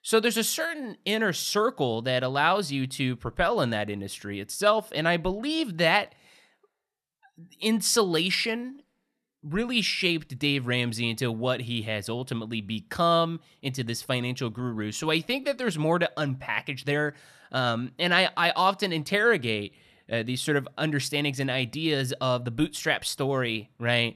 So there's a certain inner circle that allows you to propel in that industry itself, and I believe that insulation really shaped dave ramsey into what he has ultimately become into this financial guru so i think that there's more to unpackage there um, and I, I often interrogate uh, these sort of understandings and ideas of the bootstrap story right